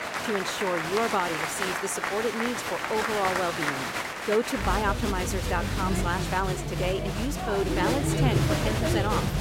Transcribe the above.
to ensure your body receives the support it needs for overall well-being. Go to biooptimizers.com/balance today and use code BALANCE10 for 10% off.